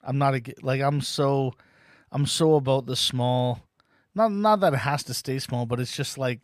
I'm not a, like I'm so I'm so about the small. Not not that it has to stay small, but it's just like